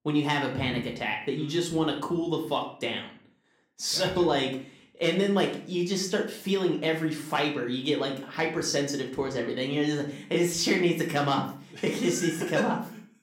when you have a panic mm-hmm. attack that you mm-hmm. just want to cool the fuck down. So gotcha. like. And then, like, you just start feeling every fiber. You get like hypersensitive towards everything. You're just like, this shirt sure needs to come off. It just needs to come off.